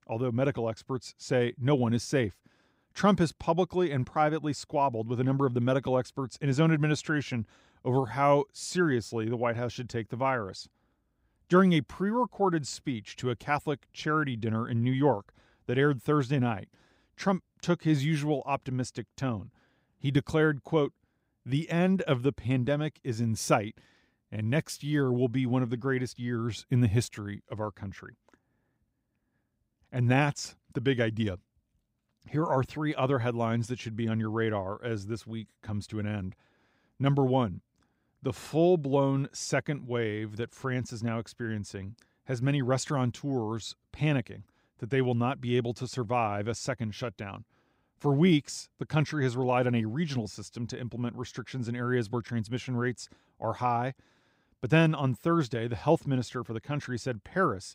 although medical experts say no one is safe. Trump has publicly and privately squabbled with a number of the medical experts in his own administration over how seriously the white house should take the virus during a pre-recorded speech to a catholic charity dinner in new york that aired thursday night trump took his usual optimistic tone he declared quote the end of the pandemic is in sight and next year will be one of the greatest years in the history of our country. and that's the big idea here are three other headlines that should be on your radar as this week comes to an end number one. The full blown second wave that France is now experiencing has many restaurateurs panicking that they will not be able to survive a second shutdown. For weeks, the country has relied on a regional system to implement restrictions in areas where transmission rates are high. But then on Thursday, the health minister for the country said Paris